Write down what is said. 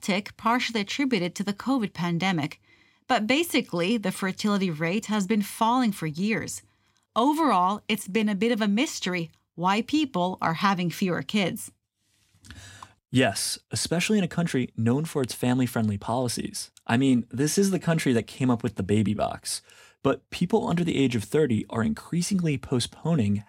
partially attributed to the COVID pandemic. But basically, the fertility rate has been falling for years. Overall, it's been a bit of a mystery why people are having fewer kids. Yes, especially in a country known for its family friendly policies. I mean, this is the country that came up with the baby box. But people under the age of 30 are increasingly postponing